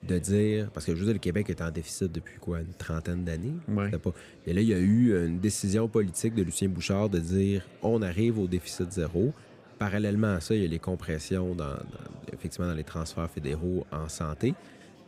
de dire. Parce que je vous dire, le Québec est en déficit depuis quoi Une trentaine d'années. Là, ouais. pas, mais là, il y a eu une décision politique de Lucien Bouchard de dire on arrive au déficit zéro. Parallèlement à ça, il y a les compressions dans, dans, effectivement, dans les transferts fédéraux en santé.